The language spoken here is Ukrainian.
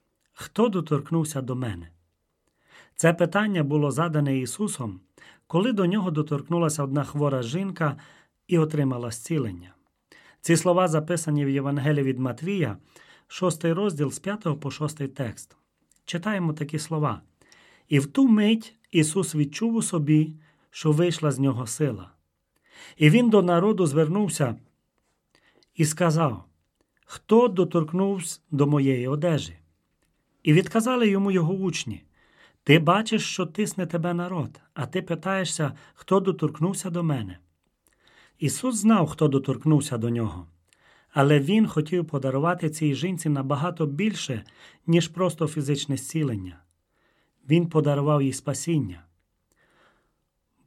хто доторкнувся до мене? Це питання було задане Ісусом, коли до Нього доторкнулася одна хвора жінка і отримала зцілення. Ці слова записані в Євангелії від Матвія, 6 розділ з 5 по 6 текст. Читаємо такі слова. І в ту мить Ісус відчув у собі, що вийшла з нього сила. І він до народу звернувся і сказав: Хто доторкнувся до моєї одежі? І відказали йому його учні: Ти бачиш, що тисне тебе народ, а ти питаєшся, хто доторкнувся до мене. Ісус знав, хто доторкнувся до нього, але Він хотів подарувати цій жінці набагато більше, ніж просто фізичне зцілення. Він подарував їй спасіння.